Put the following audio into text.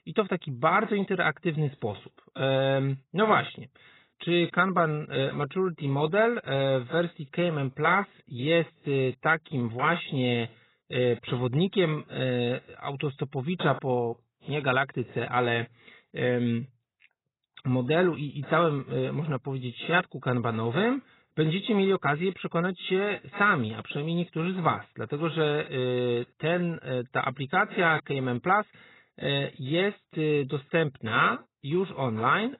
i to w taki bardzo interaktywny sposób. No właśnie. Czy Kanban Maturity Model w wersji KMM Plus jest takim właśnie przewodnikiem autostopowicza po nie galaktyce, ale modelu i, i całym, można powiedzieć, światku kanbanowym. Będziecie mieli okazję przekonać się sami, a przynajmniej niektórzy z Was, dlatego że ten, ta aplikacja KMM Plus jest dostępna już online